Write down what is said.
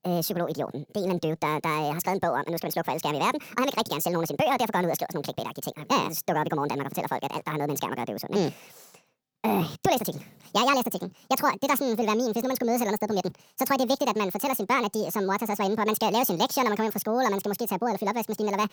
øh, psykolog-idioten. Det er en eller anden døv, der, der øh, har skrevet en bog om, at nu skal man slukke for alle skærme i verden. Og han vil rigtig gerne sælge nogle af sine bøger, og derfor går han ud og skriver sådan nogle klikbedagtige ting. Og ja, ja. Og dukker op i Godmorgen Danmark og fortæller folk, at alt, der har noget med en skærm at gøre, det er usundt. Mm. Øh, du har læst artiklen. Ja, jeg har læst artiklen. Jeg tror, det der sådan vil være min, hvis nu man skulle mødes et eller andet sted på midten, så tror jeg, det er vigtigt, at man fortæller sine børn, at de, som Mortas også var inde på, at man skal lave sin lektier, når man kommer hjem fra skole, og man skal måske tage bordet eller fylde opvaskemaskinen, eller hvad